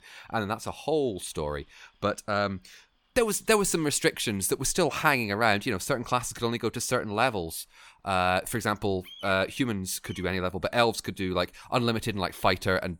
And that's a whole story. But, um... There were was, was some restrictions that were still hanging around. You know, certain classes could only go to certain levels. Uh, for example, uh, humans could do any level, but elves could do like unlimited and like fighter and